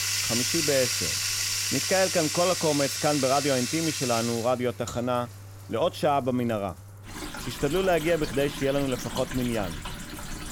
חמישי בעשר. נתקהל כאן כל הקומץ, כאן ברדיו האינטימי שלנו, רדיו התחנה, לעוד שעה במנהרה. תשתדלו להגיע בכדי שיהיה לנו לפחות מניין.